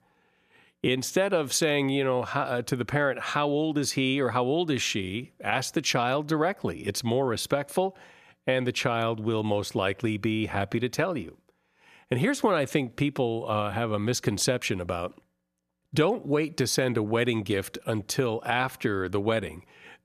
Instead of saying, you know, to the parent, "How old is he?" or "How old is she?", ask the child directly. It's more respectful, and the child will most likely be happy to tell you. And here's what I think people uh, have a misconception about. Don't wait to send a wedding gift until after the wedding.